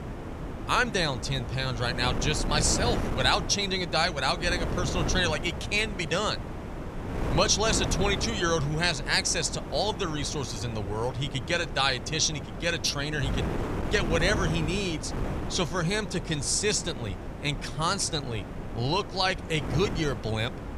I'm down ten pounds right now, just myself, without changing a diet, without getting a personal trainer. Like it can be done. Much less a 22-year-old who has access to all of the resources in the world. He could get a dietitian. He could get a trainer. He could. Get whatever he needs. So, for him to consistently and constantly look like a Goodyear blimp